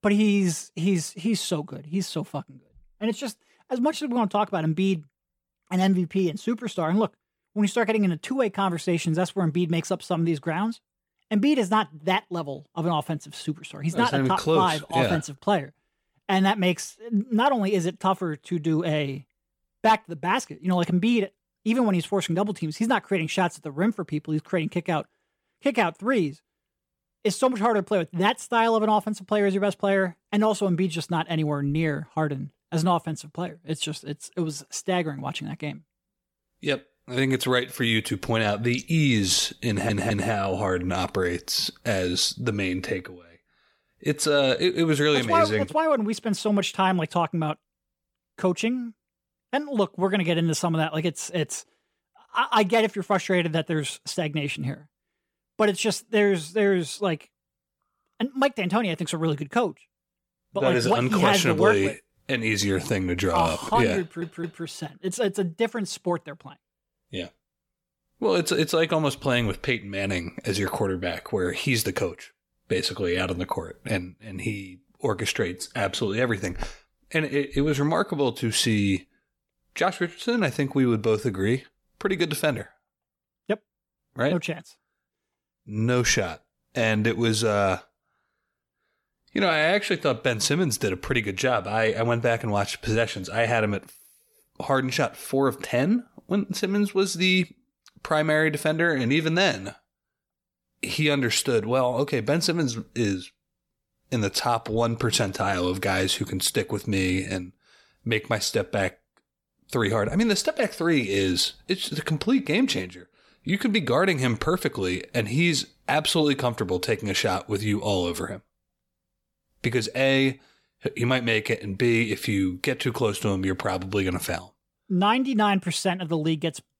But he's he's he's so good. He's so fucking good. And it's just as much as we want to talk about Embiid, an MVP and superstar. And look, when you start getting into two way conversations, that's where Embiid makes up some of these grounds. Embiid is not that level of an offensive superstar. He's oh, not a not top close. five yeah. offensive player. And that makes not only is it tougher to do a. Back to the basket. You know, like Embiid, even when he's forcing double teams, he's not creating shots at the rim for people. He's creating kick out kick out threes. It's so much harder to play with that style of an offensive player as your best player. And also Embiid's just not anywhere near Harden as an offensive player. It's just it's it was staggering watching that game. Yep. I think it's right for you to point out the ease in how Harden operates as the main takeaway. It's uh it, it was really that's amazing. Why, that's why when we spend so much time like talking about coaching. And look, we're going to get into some of that. Like, it's, it's, I, I get if you're frustrated that there's stagnation here, but it's just there's, there's like, and Mike D'Antoni, I think's a really good coach. But that like is what unquestionably he has to work with, an easier you know, thing to draw. 100%. Up. Yeah. 100%. It's, it's a different sport they're playing. Yeah. Well, it's, it's like almost playing with Peyton Manning as your quarterback, where he's the coach, basically out on the court, and, and he orchestrates absolutely everything. And it, it was remarkable to see, josh richardson i think we would both agree pretty good defender yep right no chance no shot and it was uh, you know i actually thought ben simmons did a pretty good job i, I went back and watched possessions i had him at harden shot four of ten when simmons was the primary defender and even then he understood well okay ben simmons is in the top one percentile of guys who can stick with me and make my step back Three hard. I mean, the step back three is it's a complete game changer. You could be guarding him perfectly, and he's absolutely comfortable taking a shot with you all over him. Because a, you might make it, and b, if you get too close to him, you're probably going to foul. Ninety nine percent of the league gets